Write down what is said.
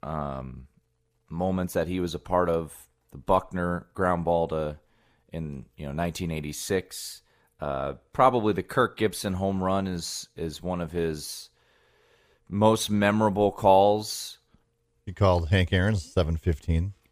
um, moments that he was a part of the Buckner ground ball to in, you know, 1986, uh, probably the Kirk Gibson home run is, is one of his most memorable calls. He called Hank Aaron's seven fifteen.